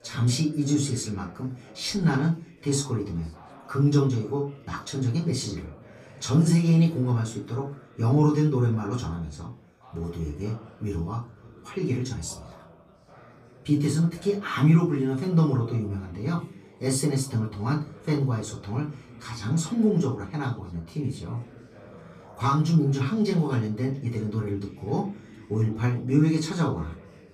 잠시 잊을 수 있을 만큼 신나는 디스코 리듬에 긍정적이고 낙천적인 메시지를 전 세계인이 공감할 수 있도록 영어로 된 노랫말로 전하면서 모두에게 위로와 활기를 전했습니다. BTS는 특히 아미로 불리는 팬덤으로도 유명한데요. SNS 등을 통한 팬과의 소통을 가장 성공적으로 해 나가고 있는 팀이죠. 광주민주항쟁과 관련된 이들의 노래를 듣고 5.18 묘역에 찾아오거나